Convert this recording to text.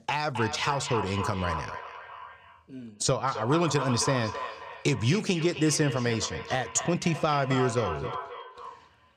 average household income right now. Mm. so I, I really want you to understand if you can get this information at twenty five years old,